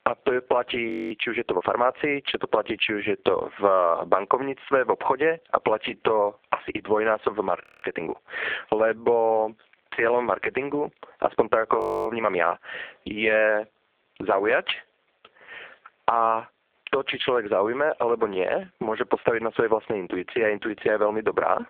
A to je platí, či už je to vo farmácii, či to platí, či už je to v bankovníctve, v obchode a platí to asi i dvojnásob v marketingu. Lebo cieľom marketingu, aspoň tak, ako ho vnímam ja, je zaujať a to, či človek zaujme alebo nie, môže postaviť na svoje vlastnej intuície a intuícia je veľmi dobrá.